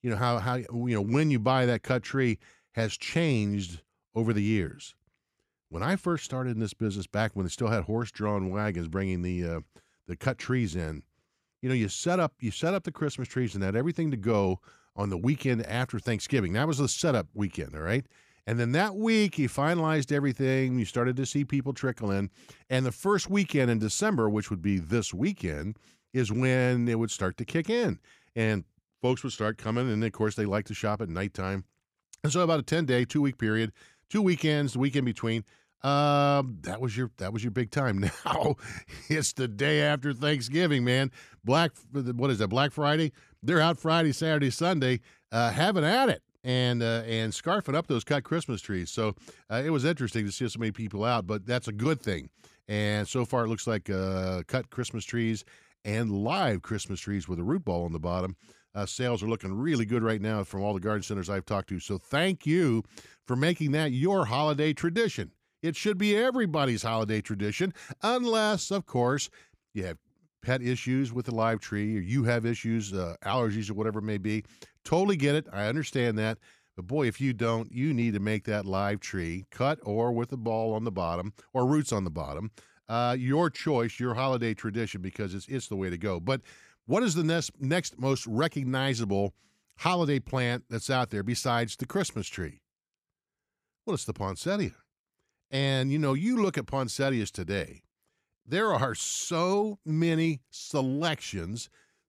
you know, how, how you know, when you buy that cut tree, has changed over the years. When I first started in this business, back when they still had horse-drawn wagons bringing the uh, the cut trees in, you know, you set up you set up the Christmas trees and had everything to go on the weekend after Thanksgiving. That was the setup weekend, all right. And then that week, you finalized everything. You started to see people trickle in, and the first weekend in December, which would be this weekend, is when it would start to kick in, and folks would start coming. And of course, they like to shop at nighttime. And so, about a ten-day, two-week period, two weekends, the week in between. Um, that was your that was your big time. Now it's the day after Thanksgiving, man. Black what is that Black Friday? They're out Friday, Saturday, Sunday, uh, having at it and uh, and scarfing up those cut Christmas trees. So uh, it was interesting to see so many people out, but that's a good thing. And so far, it looks like uh, cut Christmas trees and live Christmas trees with a root ball on the bottom. Uh, sales are looking really good right now from all the garden centers I've talked to. So thank you for making that your holiday tradition. It should be everybody's holiday tradition, unless, of course, you have pet issues with the live tree, or you have issues, uh, allergies, or whatever it may be. Totally get it. I understand that. But boy, if you don't, you need to make that live tree, cut or with a ball on the bottom, or roots on the bottom, uh, your choice, your holiday tradition, because it's it's the way to go. But what is the next, next most recognizable holiday plant that's out there besides the Christmas tree? Well, it's the poinsettia. And you know, you look at poinsettias today. There are so many selections,